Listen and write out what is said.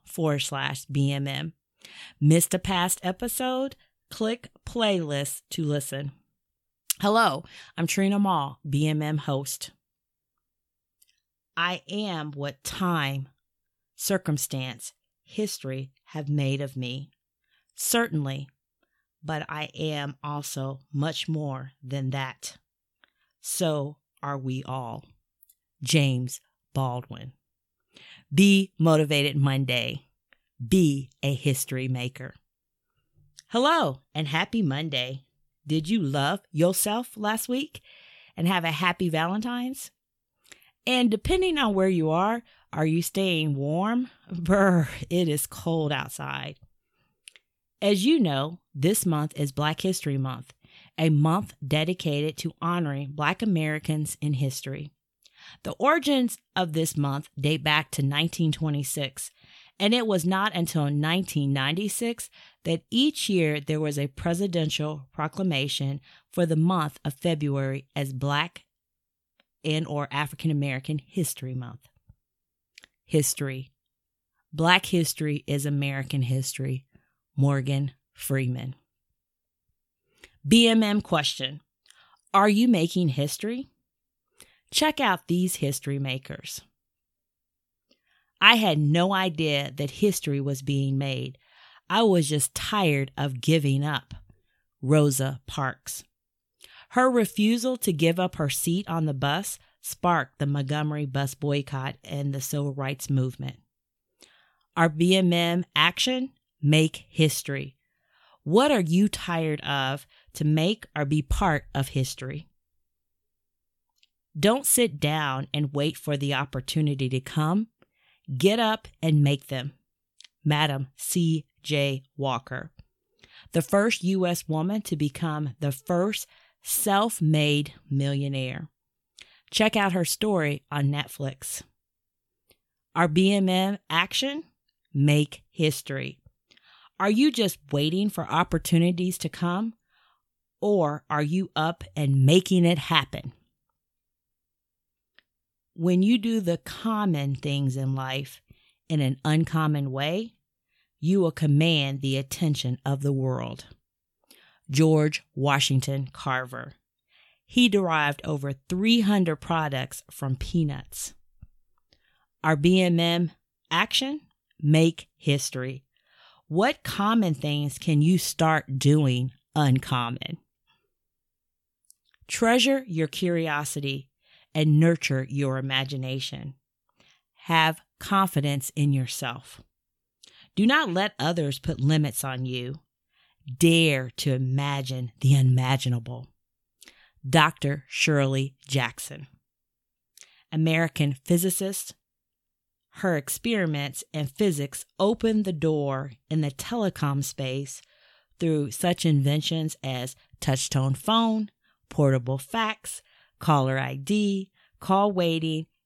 forward slash BMM. Missed a past episode? Click playlist to listen. Hello, I'm Trina Mall, BMM host. I am what time, circumstance, history have made of me. Certainly, but I am also much more than that. So are we all. James Baldwin. Be Motivated Monday. Be a History Maker. Hello and Happy Monday. Did you love yourself last week and have a happy Valentine's? And depending on where you are, are you staying warm? Brr, it is cold outside. As you know, this month is Black History Month, a month dedicated to honoring Black Americans in history. The origins of this month date back to 1926 and it was not until 1996 that each year there was a presidential proclamation for the month of February as Black in or African American History Month. History Black history is American history Morgan Freeman BMM question Are you making history Check out these history makers. I had no idea that history was being made. I was just tired of giving up. Rosa Parks. Her refusal to give up her seat on the bus sparked the Montgomery bus boycott and the civil rights movement. Our BMM action? Make history. What are you tired of to make or be part of history? Don't sit down and wait for the opportunity to come. Get up and make them. Madam C. J. Walker, the first U.S. woman to become the first self-made millionaire. Check out her story on Netflix. Our BMM action make history. Are you just waiting for opportunities to come, or are you up and making it happen? When you do the common things in life in an uncommon way, you will command the attention of the world. George Washington Carver. He derived over 300 products from peanuts. Our BMM action, make history. What common things can you start doing uncommon? Treasure your curiosity. And nurture your imagination. Have confidence in yourself. Do not let others put limits on you. Dare to imagine the unimaginable. Doctor Shirley Jackson, American physicist, her experiments in physics opened the door in the telecom space through such inventions as touchtone phone, portable fax. Caller ID, call waiting,